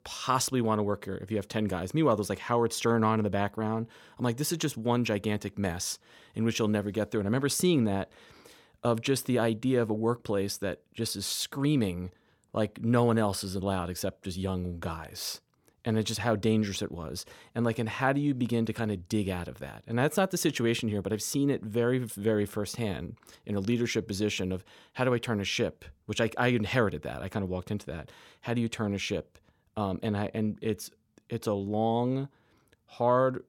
possibly want to work here if you have 10 guys. Meanwhile, there's like Howard Stern on in the background. I'm like, this is just one gigantic mess in which you'll never get through. And I remember seeing that of just the idea of a workplace that just is screaming like no one else is allowed except just young guys. And it's just how dangerous it was, and like, and how do you begin to kind of dig out of that? And that's not the situation here, but I've seen it very, very firsthand in a leadership position of how do I turn a ship? Which I, I inherited that I kind of walked into that. How do you turn a ship? Um, and I, and it's it's a long, hard